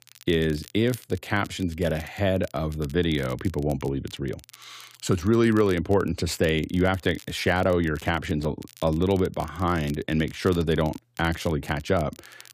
Is if the captions get ahead of the video, people won't believe it's real. So it's really, really important to stay. You have to shadow your captions a, a little bit behind and make sure that they don't actually catch up.